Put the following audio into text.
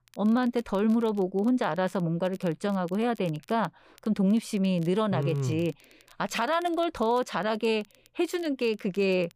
엄마한테 덜 물어보고 혼자 알아서 뭔가를 결정하고 해야 되니까, 그럼 독립심이 늘어나겠지. 음. 아, 잘하는 걸더 잘하게 해주는 게 그게